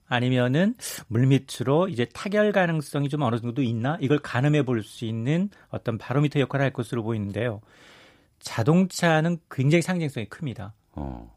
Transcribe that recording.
아니면은 물밑으로 이제 타결 가능성이 좀 어느 정도 있나 이걸 가늠해 볼수 있는 어떤 바로미터 역할을 할 것으로 보이는데요. 자동차는 굉장히 상징성이 큽니다. 어.